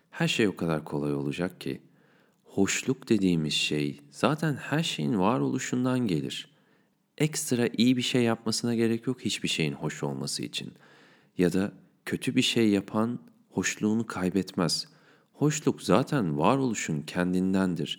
her şey o kadar kolay olacak ki. Hoşluk dediğimiz şey zaten her şeyin varoluşundan gelir. Ekstra iyi bir şey yapmasına gerek yok hiçbir şeyin hoş olması için. Ya da kötü bir şey yapan hoşluğunu kaybetmez. Hoşluk zaten varoluşun kendindendir.